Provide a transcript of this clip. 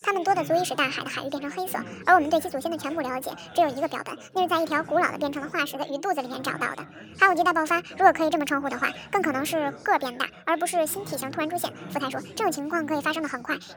它们多的足以使大海的海域变成黑色，而我们对其祖先的全部了解只有一个标本，那是在一条古老的变成了化石的鱼肚子里面找到的。寒武纪大爆发，如果可以这么称呼的话，更可能是个变大，而不是新体型突然出现。福泰说，这种情况可以发生的很快